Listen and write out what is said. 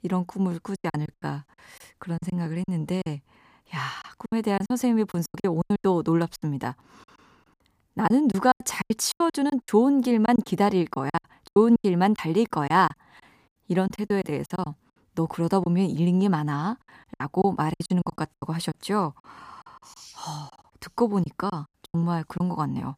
이런 꿈을 꾸지 않을까 그런 생각을 했는데, 야, 꿈에 대한 선생님의 분석이 오늘도 놀랍습니다. 나는 누가 잘 치워주는 좋은 길만 기다릴 거야. 좋은 길만 달릴 거야. 이런 태도에 대해서, 너 그러다 보면 잃는 게 많아. 라고 말해주는 것 같다고 하셨죠. 어, 듣고 보니까 정말 그런 것 같네요.